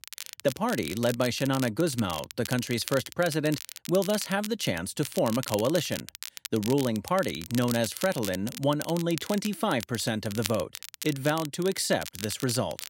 The party, led by Shanana Guzmão, the country's first president, will thus have the chance to form a coalition. The ruling party, known as Fretilin, won only 25% of the vote. It vowed to accept this result.